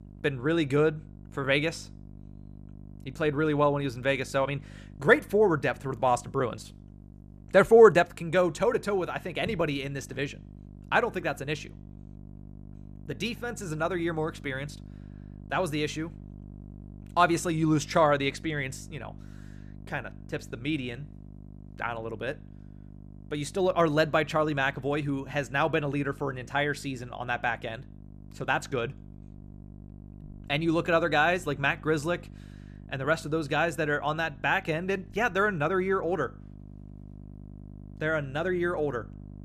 been really good for Vegas. He played really well when he was in Vegas, so I mean, great forward depth for the Boston Bruins. Their forward depth can go toe to toe with I think anybody in this division. I don't think that's an issue. The defense is another year more experienced. That was the issue. Obviously you lose Char. The experience, you know, kind of tips the median down a little bit. But you still are led by Charlie McAvoy, who has now been a leader for an entire season on that back end. So that's good. And you look at other guys like Matt Grizzlick and the rest of those guys that are on that back end, and yeah, they're another year older. They're another year older.